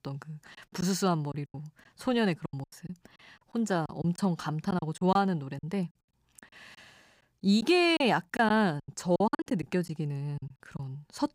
그 부스스한 머리로 소년의 그런 모습 혼자 엄청 감탄하고 좋아하는 노래인데 이게 약간 저한테 느껴지기는 그런